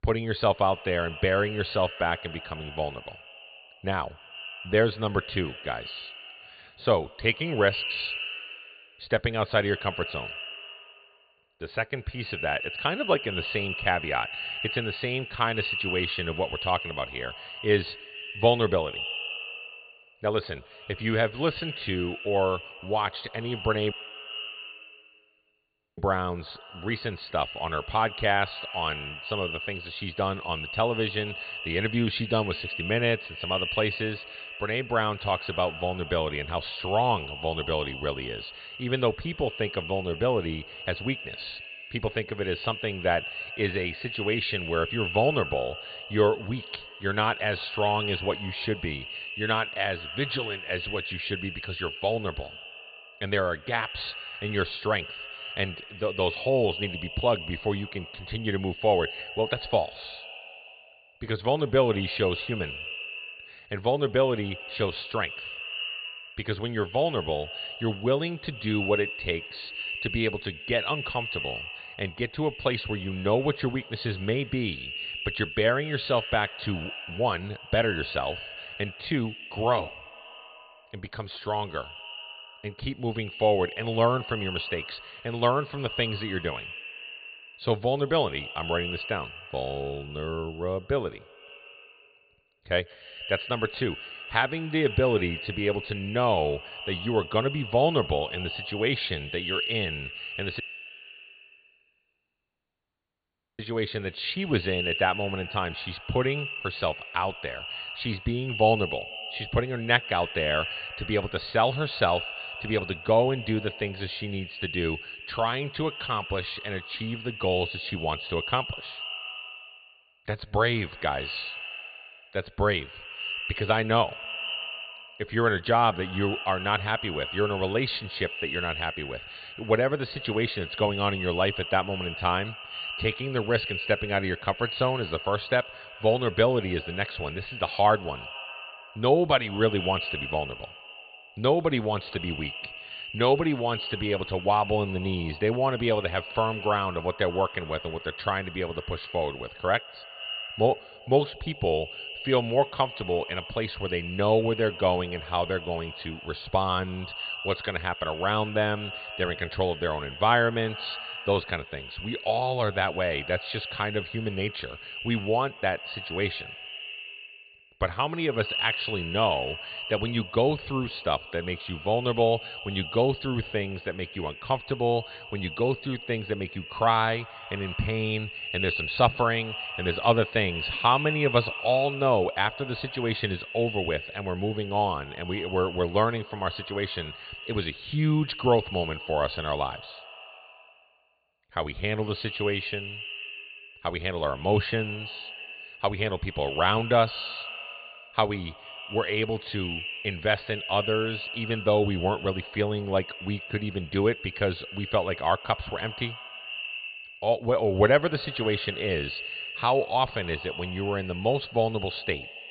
putting yourself out there and bearing yourself back and becoming vulnerable now there's number two guys so taking risks stepping outside of your comfort zone the second piece of that it's kind of like in the same caveat it's in the same kind of situation of what we're talking about here is Vulnerability. Now, listen, if you have listened to or watched any of Brene Brown's recent stuff on her podcast, on some of the things that she's done on the television, the interviews she's done with 60 Minutes and some other places, Brene Brown talks about vulnerability and how strong vulnerability really is, even though people think of vulnerability as weakness. People think of it as something that is a situation where if you're vulnerable, you're weak. You're not as strong as what you should be. You're not as vigilant as what you should be because you're vulnerable. And there are gaps in your strength. And th- those holes need to be plugged before you can continue to move forward. Well, that's false because vulnerability shows human, and vulnerability shows strength. Because when you're vulnerable, you're willing to do what it takes to be able to get uncomfortable and get to a place where you know what your weaknesses may be, but you're bearing yourself back to one, better yourself, and two, grow and become stronger and keep moving forward and learn from your mistakes and learn from the things that you're doing. So, vulnerability, I'm writing this down, vulnerability. Okay. That's number two. Having the ability to be able to know that you are going to be vulnerable in the situation that you're in and the situation that she was in at that moment in time, she's putting herself out there. She's being vulnerable. She's putting her neck out there to be able to sell herself, to be able to go and do the things that she needs to do, trying to accomplish and achieve the goals that she wants to accomplish. That's brave, guys. That's brave because I know. If you're in a job that you are not happy with, you're in a relationship that you're not happy with, whatever the situation that's going on in your life at that moment in time, taking the risk and stepping out of your comfort zone is the first step. Vulnerability is the next one. This is the hard one. Nobody really wants to be vulnerable. Nobody wants to be weak. Nobody wants to be able to wobble in the knees. They want to be able to have firm ground of what they're working with and what they're trying to be able to push forward with, correct? Most people feel more comfortable in a place where they know where they're going and how they're going to respond, what's going to happen around them. They're in control of their own environments, those kind of things. We all are that way. That's just kind of human nature. We want that situation. But how many of us actually know that when you go through stuff that makes you vulnerable, when you go through things that make you uncomfortable, when you go through things that make you cry and in pain, and there's some suffering and there's other things, how many of us all know after the situation is over with and we're moving on and we're, we're, we're learning from our situation, it was a huge growth moment for us in our lives? How we handle the situation, how we handle our emotions, how we handle people around us. How we were able to invest in others, even though we weren't really feeling like we could even do it, because we felt like our cups were empty, or whatever the situation is. How often is it when you are in the most vulnerable state,